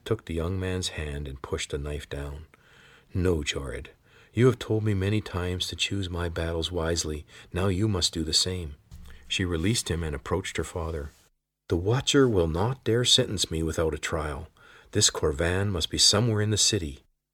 took the young man's hand and pushed the knife down. No, Jared. You have told me many times to choose my battles wisely. Now you must do the same. She released him and approached her father. The Watcher will not dare sentence me without a trial. This Corvan must be somewhere in the city.